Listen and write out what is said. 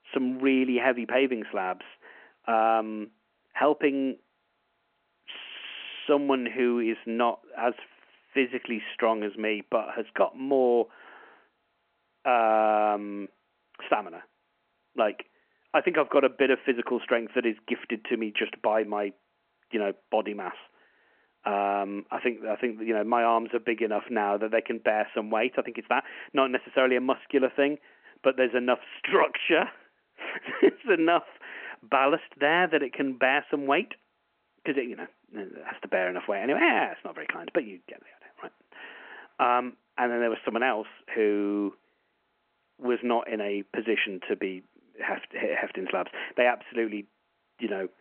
some really heavy paving slabs, um, helping someone who is not as physically strong as me but has got more um stamina like i think i've got a bit of physical strength that is gifted to me just by my you know body mass um i think i think you know my arms are big enough now that they can bear some weight i think it's that not necessarily a muscular thing but there's enough structure there's enough ballast there that it can bear some weight because it you know it has to bear enough weight. Anyway, yeah, it's not very kind, but you get the idea, right? Um, and then there was someone else who was not in a position to be heft in slabs. They absolutely, you know,